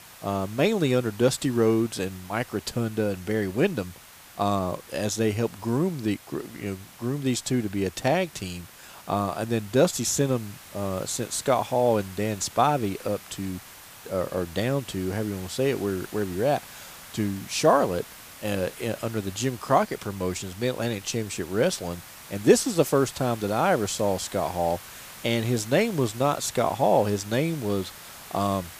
mainly under Dusty Rhodes and Mike Rotunda and Barry Windham, uh, as they helped groom the you know groom these two to be a tag team. Uh, and then Dusty sent them uh, sent Scott Hall and Dan Spivey up to or, or down to however you want to say it, where, wherever you're at, to Charlotte. Uh, under the Jim Crockett Promotions, Mid Atlantic Championship Wrestling, and this is the first time that I ever saw Scott Hall, and his name was not Scott Hall. His name was. Um,